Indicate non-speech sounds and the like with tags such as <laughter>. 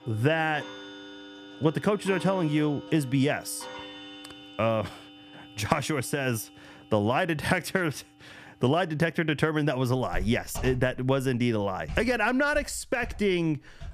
that what the coaches are telling you is BS. Uh, Joshua says the lie detectors. <laughs> The lie detector determined that was a lie. Yes, it, that was indeed a lie. Again, I'm not expecting